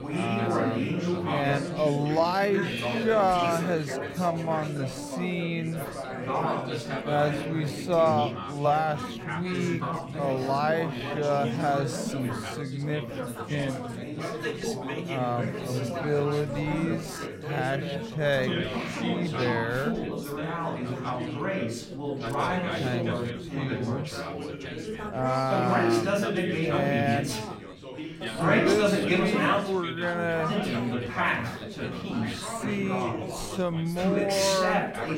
and Elisha has come on the scene. As we saw last week, Elisha has some significant um, abilities. Hashtag she bear times two. Um, and so this week we're going to see some more